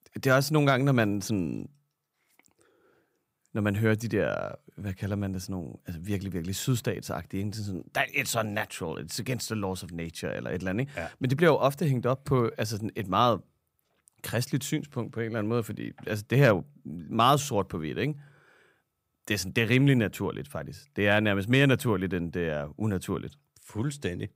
Det er også nogle gange, når man sådan når man hører de der, hvad kalder man det, sådan nogle, altså virkelig, virkelig sydstatsagtige, Det er sådan, it's natural, it's against the laws of nature, eller et eller andet, ikke? Ja. Men det bliver jo ofte hængt op på altså et meget kristligt synspunkt på en eller anden måde, fordi altså det her er jo meget sort på hvidt, Det er, sådan, det er rimelig naturligt, faktisk. Det er nærmest mere naturligt, end det er unaturligt. Fuldstændig.